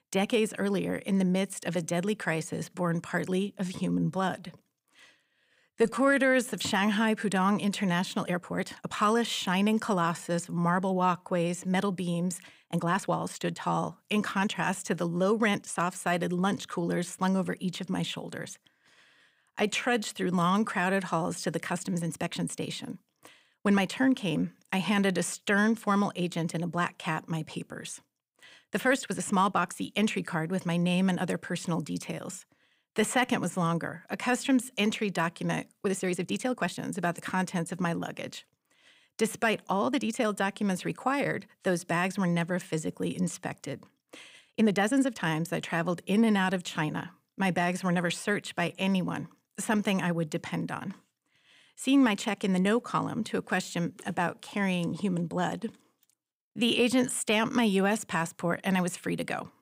Decades earlier, in the midst of a deadly crisis born partly of human blood. The corridors of Shanghai Pudong International Airport, a polished, shining colossus of marble walkways, metal beams, and glass walls, stood tall, in contrast to the low rent, soft sided lunch coolers slung over each of my shoulders. I trudged through long, crowded halls to the customs inspection station. When my turn came, I handed a stern, formal agent in a black cap my papers. The first was a small boxy entry card with my name and other personal details. The second was longer, a customs entry document with a series of detailed questions about the contents of my luggage. Despite all the detailed documents required, those bags were never physically inspected. In the dozens of times I traveled in and out of China, my bags were never searched by anyone, something I would depend on. Seeing my check in the no column to a question about carrying human blood, the agent stamped my US passport and I was free to go.